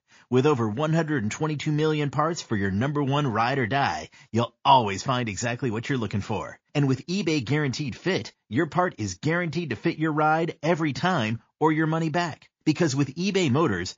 With over 122 million parts for your number one ride or die, you'll always find exactly what you're looking for. And with eBay Guaranteed Fit, your part is guaranteed to fit your ride every time or your money back. Because with eBay Motors,